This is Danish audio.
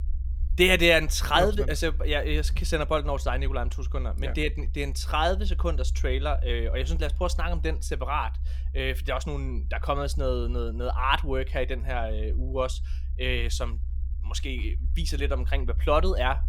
Det her, det er en 30, altså ja, jeg sender bolden over til dig, Nicolai om to sekunder, men ja. det er det er en 30 sekunders trailer, øh, og jeg synes, lad os prøve at snakke om den separat, øh, for der er også nogle, der er kommet sådan noget, noget, noget artwork her i den her øh, uge også, øh, som måske viser lidt omkring, hvad plottet er,